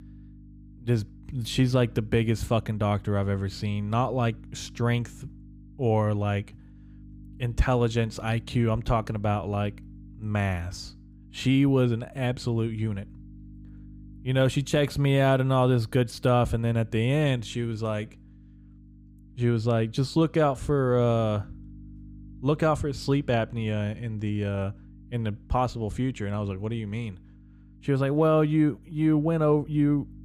this she's like the biggest fucking doctor I've ever seen not like strength or like intelligence IQ I'm talking about like mass she was an absolute unit you know she checks me out and all this good stuff and then at the end she was like she was like, "Just look out for uh look out for sleep apnea in the uh in the possible future and I was like, What do you mean she was like well you you went over you